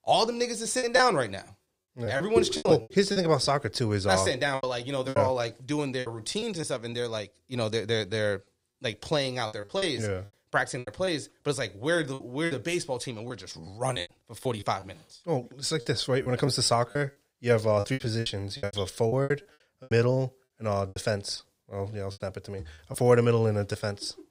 all them niggas are sitting down right now yeah. everyone's chilling well, here's the thing about soccer too is i all... sitting down but like you know they're yeah. all like doing their routines and stuff and they're like you know they're, they're, they're like playing out their plays yeah. practicing their plays but it's like we're the we're the baseball team and we're just running for 45 minutes oh it's like this right when it comes to soccer you have uh, three positions you have a forward a middle and a defense Well, you yeah, all snap it to me a forward a middle and a defense